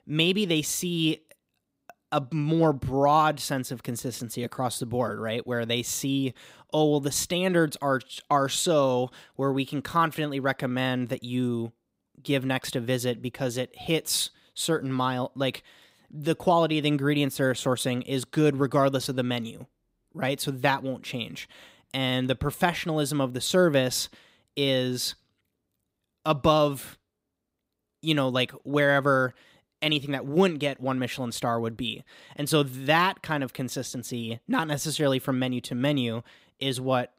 maybe they see a more broad sense of consistency across the board, right? Where they see, oh well the standards are are so where we can confidently recommend that you give next a visit because it hits certain mile like the quality of the ingredients they're sourcing is good regardless of the menu, right? So that won't change. And the professionalism of the service is above, you know, like wherever Anything that wouldn't get one Michelin star would be, and so that kind of consistency, not necessarily from menu to menu, is what